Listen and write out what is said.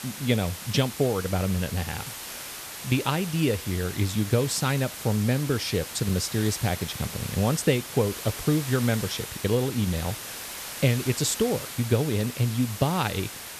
you know jump forward about a minute and a half the idea here is you go sign up for membership to the mysterious package company and once they quote approve your membership you get a little email and it's a store you go in and you buy